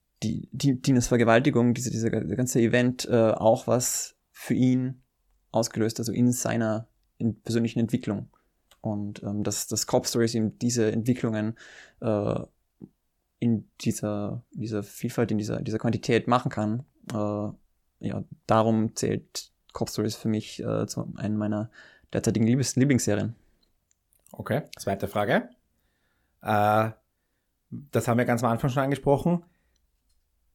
die Dieners die, die Vergewaltigung, dieser diese ganze Event äh, auch was für ihn ausgelöst, also in seiner in persönlichen Entwicklung und ähm, dass, dass Corp Stories eben diese Entwicklungen äh, in dieser, dieser Vielfalt, in dieser, dieser Quantität machen kann. Äh, ja, darum zählt Corp Stories für mich äh, zu einer meiner derzeitigen Lieblingsserien. Okay, zweite Frage. Äh, das haben wir ganz am Anfang schon angesprochen.